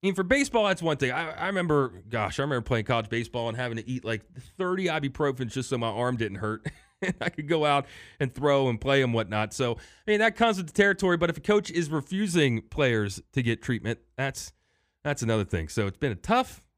mean, for baseball, that's one thing. I, I remember, gosh, I remember playing college baseball and having to eat like 30 ibuprofen just so my arm didn't hurt. I could go out and throw and play and whatnot. So, I mean, that comes with the territory. But if a coach is refusing players to get treatment, that's that's another thing. So, it's been a tough,